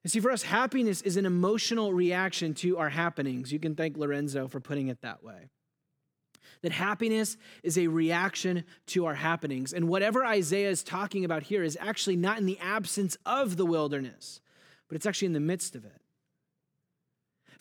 You see, for us, happiness is an emotional reaction to our happenings. You can thank Lorenzo for putting it that way. That happiness is a reaction to our happenings. And whatever Isaiah is talking about here is actually not in the absence of the wilderness, but it's actually in the midst of it.